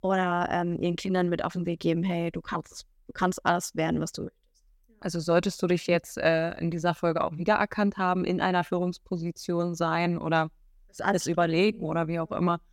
oder ähm, ihren Kindern mit auf den Weg geben: Hey, du kannst, du kannst alles werden, was du. Bist. Also solltest du dich jetzt äh, in dieser Folge auch wieder erkannt haben, in einer Führungsposition sein oder das alles überlegen oder wie auch immer.